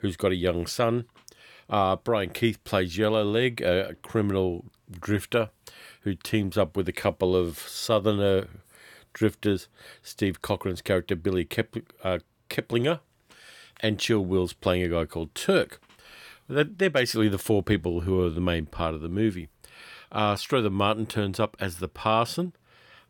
who's got a young son. Uh, Brian Keith plays Yellowleg, a criminal drifter who teams up with a couple of southerner drifters. Steve Cochran's character Billy Kepl- uh, Keplinger. And Chill Will's playing a guy called Turk. They're basically the four people who are the main part of the movie. Uh, Strother Martin turns up as the parson.